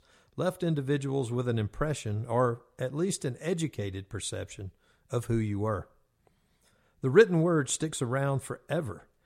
left individuals with an impression or at least an educated perception of who you were. The written word sticks around forever